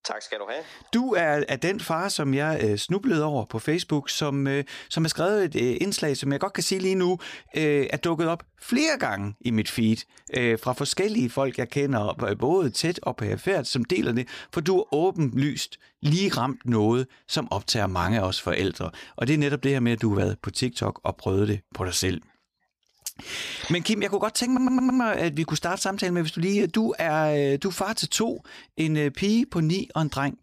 Tak skal du have. Du er af den far, som jeg øh, snublede over på Facebook, som har øh, som skrevet et øh, indslag, som jeg godt kan sige lige nu, øh, er dukket op flere gange i mit feed øh, fra forskellige folk, jeg kender, både tæt og på som deler det. For du har åbenlyst lige ramt noget, som optager mange af os forældre. Og det er netop det her med, at du har været på TikTok og prøvet det på dig selv. Men Kim, jeg kunne godt tænke mig, at vi kunne starte samtalen med, hvis du lige... Du er, du er far til to, en pige på ni og en dreng